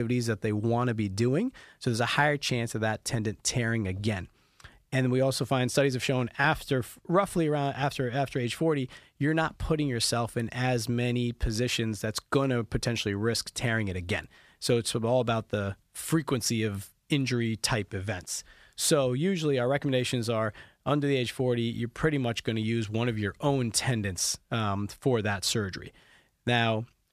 that they want to be doing. So there's a higher chance of that tendon tearing again. And we also find studies have shown after roughly around after after age forty, you're not putting yourself in as many positions that's gonna potentially risk tearing it again. So it's all about the frequency of injury type events. So usually our recommendations are under the age forty, you're pretty much gonna use one of your own tendons um, for that surgery. Now